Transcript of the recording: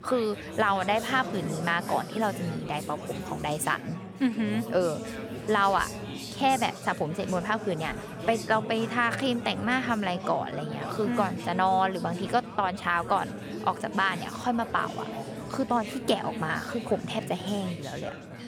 คือเราได้ผ้าผืนนี้มาก่อนที่เราจะมีไดเปาผมของไดสันเออเราอ่ะแค่แบบสระผมเสร็จวนผ้าผืนเนี่ยไปเราไปทาครีมแต่งหน้าทาอะไรก่อนอะไรเงี้ยคือก่อนจะนอนหรือบางทีก็ตอนเช้าก่อนออกจากบ้านเนี้ยค่อยมาเป่าอะคือตอนที่แกะออกมาคือผมแทบจะแห้งอยู่แล้วเลย